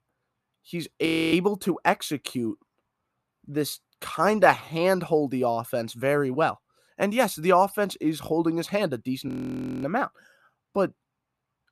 he's able to execute this kind of hand-holdy offense very well and yes the offense is holding his hand a decent amount but